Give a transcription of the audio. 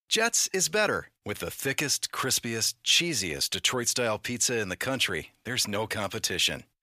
Jet's is better with the thickest, crispiest, cheesiest Detroit-style pizza in the country. There's no competition.